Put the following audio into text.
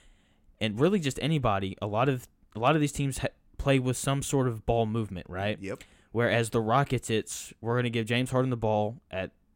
and really just anybody a lot of a lot of these teams ha- play with some sort of ball movement right yep whereas the rockets it's we're going to give James Harden the ball at